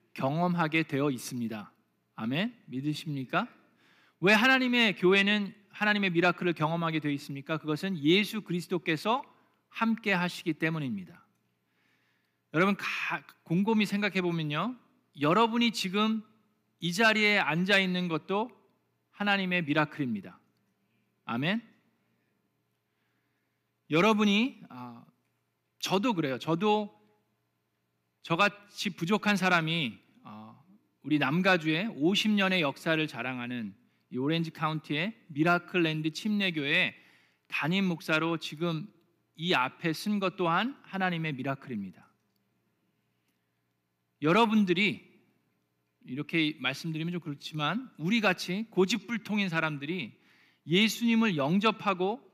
경험하게 되어 있습니다. 아멘, 믿으십니까? 왜 하나님의 교회는 하나님의 미라클을 경험하게 되어 있습니까? 그것은 예수 그리스도께서 함께 하시기 때문입니다. 여러분, 곰곰이 생각해보면요. 여러분이 지금 이 자리에 앉아 있는 것도 하나님의 미라클입니다. 아멘. 여러분이 어, 저도 그래요. 저도 저같이 부족한 사람이 어, 우리 남가주에 50년의 역사를 자랑하는 이 오렌지 카운티의 미라클랜드 침례교회의 단임 목사로 지금 이 앞에 쓴것 또한 하나님의 미라클입니다. 여러분들이 이렇게 말씀드리면 좀 그렇지만 우리 같이 고집불통인 사람들이 예수님을 영접하고.